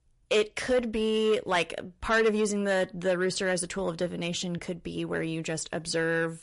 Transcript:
it could be like part of using the the rooster as a tool of divination could be where you just observe